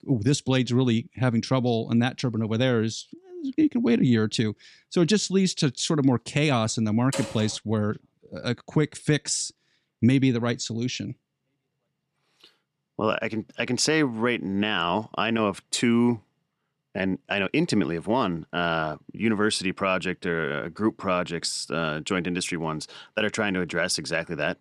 ooh, this blade's really having trouble and that turbine over there is you can wait a year or two so it just leads to sort of more chaos in the marketplace where a quick fix may be the right solution well i can, I can say right now i know of two and i know intimately of one uh, university project or group projects uh, joint industry ones that are trying to address exactly that